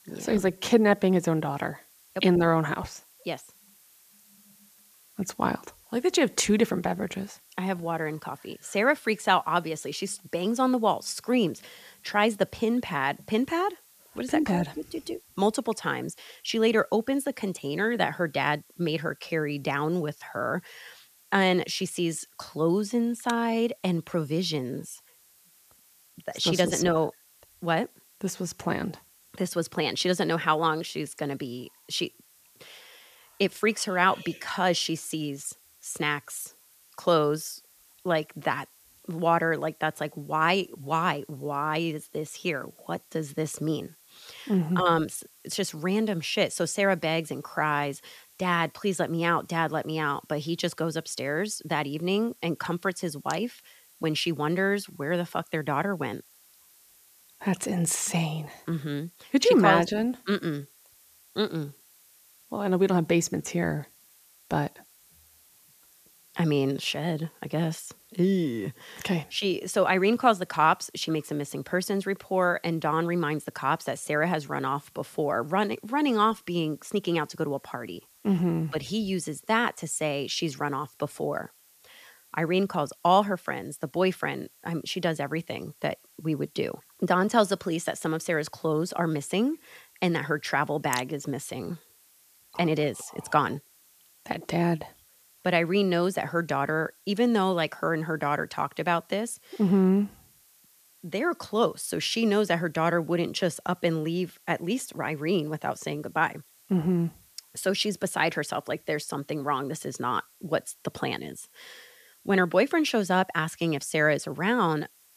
Yeah. So he's like kidnapping his own daughter okay. in their own house. Yes. That's wild. I like that you have two different beverages. I have water and coffee. Sarah freaks out, obviously. She bangs on the wall, screams, tries the pin pad. Pin pad? What is pin that pad? Called? Do, do, do. Multiple times. She later opens the container that her dad made her carry down with her and she sees clothes inside and provisions that so she doesn't know planned. what this was planned this was planned she doesn't know how long she's going to be she it freaks her out because she sees snacks clothes like that Water, like that's like, why, why, why is this here? What does this mean? Mm-hmm. Um it's, it's just random shit. So Sarah begs and cries, Dad, please let me out. Dad, let me out. But he just goes upstairs that evening and comforts his wife when she wonders where the fuck their daughter went. That's insane. Mm-hmm. Could you she imagine? Calls, Mm-mm. Mm-mm. Well, I know we don't have basements here, but. I mean, shed. I guess. Eey. Okay. She. So Irene calls the cops. She makes a missing persons report, and Don reminds the cops that Sarah has run off before. Running, running off, being sneaking out to go to a party. Mm-hmm. But he uses that to say she's run off before. Irene calls all her friends. The boyfriend. I mean, she does everything that we would do. Don tells the police that some of Sarah's clothes are missing, and that her travel bag is missing, and it is. It's gone. That dad. But Irene knows that her daughter, even though like her and her daughter talked about this, mm-hmm. they're close. So she knows that her daughter wouldn't just up and leave at least Irene without saying goodbye. Mm-hmm. So she's beside herself like, there's something wrong. This is not what the plan is. When her boyfriend shows up asking if Sarah is around,